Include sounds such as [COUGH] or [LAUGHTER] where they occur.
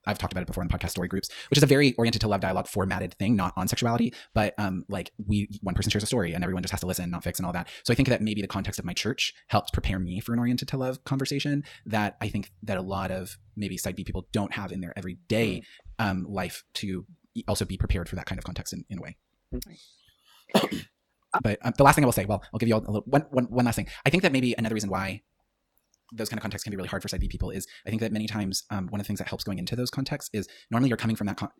I've talked about it before in the podcast Story Groups, which is a very oriented to love dialogue formatted thing, not on sexuality, but um, like we, one person shares a story and everyone just has to listen, not fix, and all of that. So I think that maybe the context of my church helped prepare me for an oriented to love conversation that I think that a lot of maybe side B people don't have in their everyday mm. um, life to. Also, be prepared for that kind of context in in a way. Right. [CLEARS THROAT] uh, but um, the last thing I will say, well, I'll give you all a little one one one last thing. I think that maybe another reason why those kind of contexts can be really hard for side B people is I think that many times um, one of the things that helps going into those contexts is normally you're coming from that con-